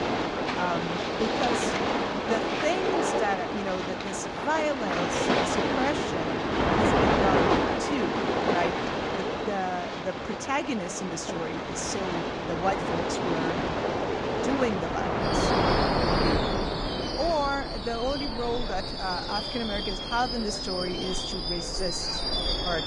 Um, because the things that are you know that this violence, this oppression, has been done too, right? The, the, the protagonist in the story is still the white folks were doing the violence. Or the only role that uh, African Americans have in the story is to resist or